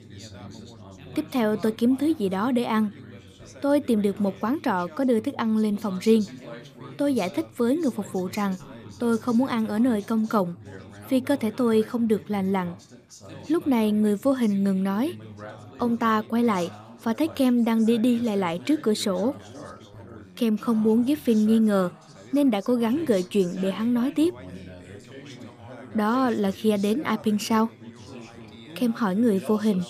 tiếp theo tôi kiếm thứ gì đó để ăn tôi tìm được một quán trọ có đưa thức ăn lên phòng riêng Tôi giải thích với người phục vụ rằng tôi không muốn ăn ở nơi công cộng vì cơ thể tôi không được lành lặn. Lúc này người vô hình ngừng nói. Ông ta quay lại và thấy Kem đang đi đi lại lại trước cửa sổ. Kem không muốn Giffin nghi ngờ nên đã cố gắng gợi chuyện để hắn nói tiếp. Đó là khi đến Aping sao? Kem hỏi người vô hình.